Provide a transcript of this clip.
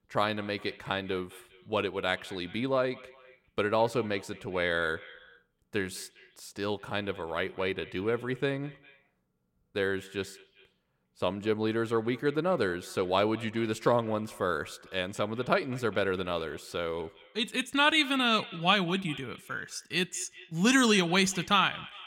trying to make it kind of what it would actually be like, but it also makes it to where there's still kind of a right way to do everything. There's just some gym leaders are weaker than others so why would you do the strong ones first and some of the titans are better than others so it's, it's not even a why would you do it first it's literally a waste of time